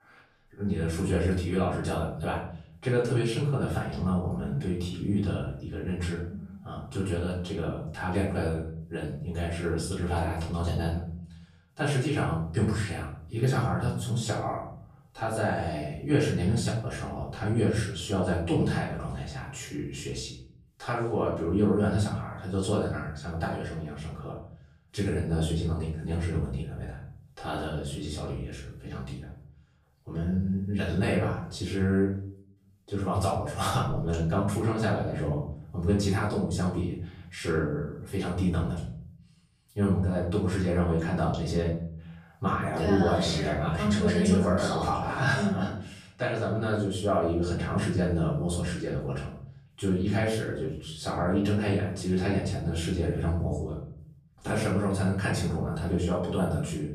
你的数学是体育老师教的，对吧？这个特别深刻的反映了我们对体育的一个认知、嗯、啊，就觉得这个他练出来的。人应该是四肢发达、头脑简单的，但实际上并不是这样。一个小孩儿，他从小，他在越是年龄小的时候，他越是需要在动态的状态下去学习。他如果比如幼儿园的小孩儿，他就坐在那儿像个大学生一样上课，这个人的学习能力肯定是有问题的，未来他的学习效率也是非常低的。我们人类吧，其实就是往早了说，我们刚出生下来的时候。我们跟其他动物相比是非常低能的，因为我们刚才动物世界上会看到那些马呀、鹿啊,啊什么的啊，的没一会儿就跑了、嗯。但是咱们呢，就需要一个很长时间的摸索世界的过程。就一开始就小孩一睁开眼，其实他眼前的世界是非常模糊的。他什么时候才能看清楚呢？他就需要不断的去